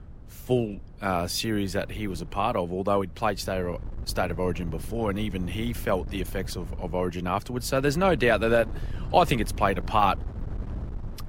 full uh, series that he was a part of, although he'd played Stayer. State of origin before, and even he felt the effects of, of origin afterwards. So, there's no doubt that, that oh, I think it's played a part